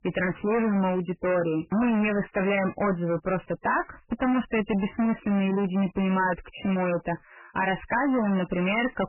и транслируем аудитории. Мы не выставляем отзывы просто так, потому что это бессмысленно, и люди не понимают, к чему это, а рассказываем, например,